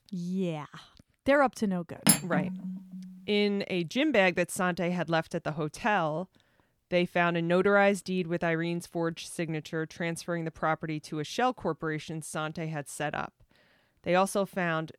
yeah they're up to no good right in a gym bag that sante had left at the hotel they found a notarized deed with Irene's forged signature transferring the property to a shell corporation Sante had set up they also found